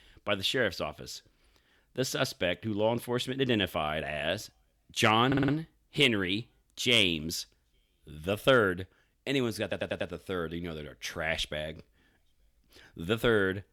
by the Sheriff's Office. The suspect who law enforcement identified as John Henry James the Third. Anyone's got the third, you know they're a trash bag. The third